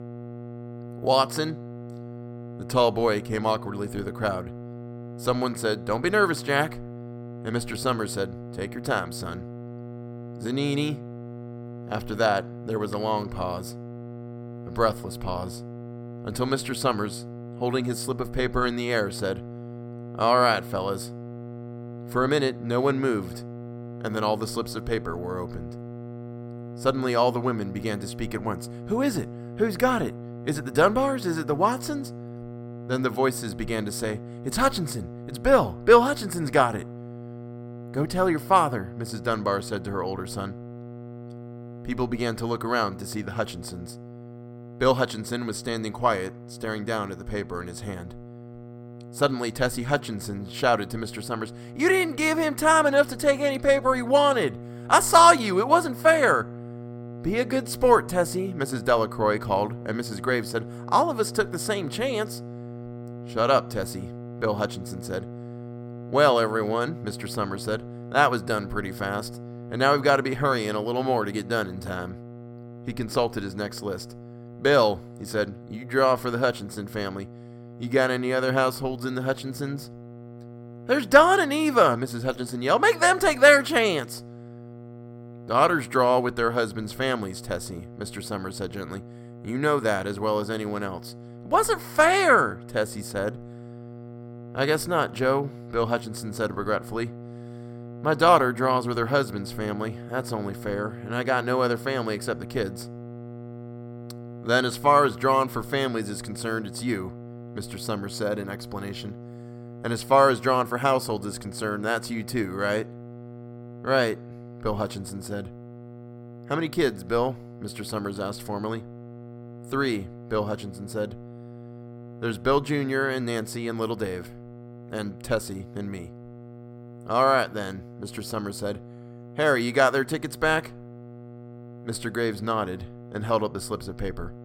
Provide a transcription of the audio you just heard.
Watson? The tall boy came awkwardly through the crowd. Someone said, Don't be nervous, Jack. And Mr. Summers said, Take your time, son. Zanini. After that, there was a long pause, a breathless pause, until Mr. Summers, holding his slip of paper in the air, said, All right, fellas. For a minute, no one moved, and then all the slips of paper were opened. Suddenly, all the women began to speak at once Who is it? Who's got it? Is it the Dunbars? Is it the Watsons? Then the voices began to say, It's Hutchinson! It's Bill! Bill Hutchinson's got it! Go tell your father, Mrs. Dunbar said to her older son. People began to look around to see the Hutchinsons. Bill Hutchinson was standing quiet, staring down at the paper in his hand. Suddenly, Tessie Hutchinson shouted to Mr. Summers, You didn't give him time enough to take any paper he wanted! I saw you! It wasn't fair! Be a good sport, Tessie, Mrs. Delacroix called, and Mrs. Graves said, All of us took the same chance. Shut up, Tessie, Bill Hutchinson said. Well, everyone, Mr. Summers said, that was done pretty fast. And now we've got to be hurrying a little more to get done in time. He consulted his next list. Bill, he said, you draw for the Hutchinson family. You got any other households in the Hutchinsons? There's Don and Eva, Mrs. Hutchinson yelled. Make them take their chance. Daughters draw with their husbands' families, Tessie, Mr. Summers said gently. You know that as well as anyone else. It wasn't fair, Tessie said. I guess not, Joe, Bill Hutchinson said regretfully. My daughter draws with her husband's family, that's only fair, and I got no other family except the kids. Then, as far as drawing for families is concerned, it's you, Mr. Summers said in explanation. And as far as drawing for households is concerned, that's you too, right? Right, Bill Hutchinson said. How many kids, Bill? Mr. Summers asked formally. Three, Bill Hutchinson said. There's Bill Jr., and Nancy, and little Dave. And Tessie and me. All right then, mister Summers said. Harry, you got their tickets back? mister Graves nodded and held up the slips of paper.